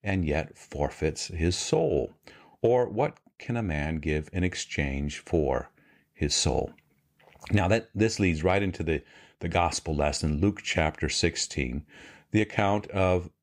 and yet forfeits his soul? Or what can a man give in exchange for his soul? now that this leads right into the, the gospel lesson luke chapter 16 the account of